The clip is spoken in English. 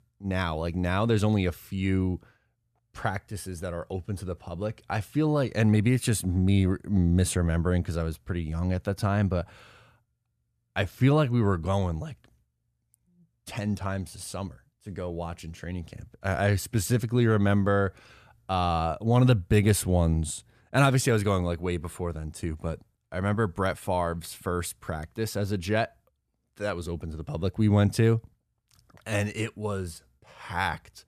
now. Like, now there's only a few practices that are open to the public. I feel like, and maybe it's just me misremembering because I was pretty young at the time, but I feel like we were going like 10 times the summer. To go watch in training camp. I specifically remember uh one of the biggest ones, and obviously I was going like way before then, too. But I remember Brett Favre's first practice as a jet that was open to the public we went to, and it was packed,